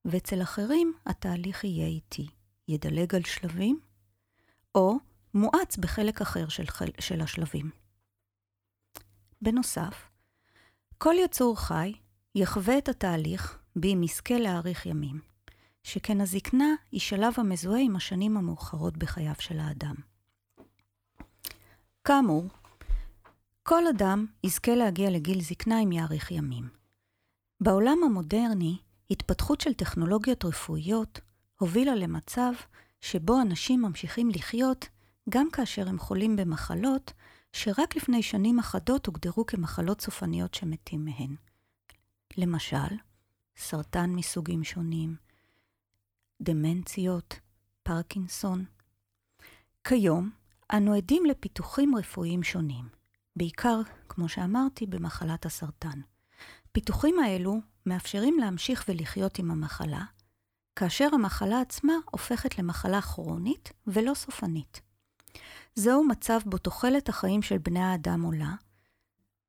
ואצל אחרים התהליך יהיה איטי. ידלג על שלבים, או מואץ בחלק אחר של, חל... של השלבים. בנוסף, כל יצור חי יחווה את התהליך בי מזכה יזכה להאריך ימים, שכן הזקנה היא שלב המזוהה עם השנים המאוחרות בחייו של האדם. כאמור, כל אדם יזכה להגיע לגיל זקנה אם יאריך ימים. בעולם המודרני, התפתחות של טכנולוגיות רפואיות הובילה למצב שבו אנשים ממשיכים לחיות גם כאשר הם חולים במחלות שרק לפני שנים אחדות הוגדרו כמחלות סופניות שמתים מהן. למשל, סרטן מסוגים שונים, דמנציות, פרקינסון. כיום, אנו עדים לפיתוחים רפואיים שונים, בעיקר, כמו שאמרתי, במחלת הסרטן. פיתוחים האלו מאפשרים להמשיך ולחיות עם המחלה. כאשר המחלה עצמה הופכת למחלה כרונית ולא סופנית. זהו מצב בו תוחלת החיים של בני האדם עולה,